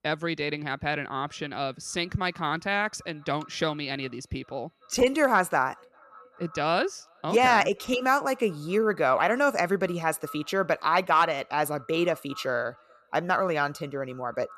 every dating app had an option of sync my contacts and don't show me any of these people. Tinder has that it does okay. yeah it came out like a year ago i don't know if everybody has the feature but i got it as a beta feature i'm not really on tinder anymore but